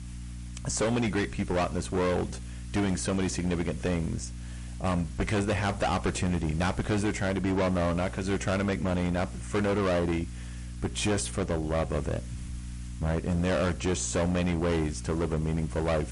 so many great people out in this world doing so many significant things um, because they have the opportunity, not because they're trying to be well known, not because they're trying to make money, not for notoriety, but just for the love of it. Right. And there are just so many ways to live a meaningful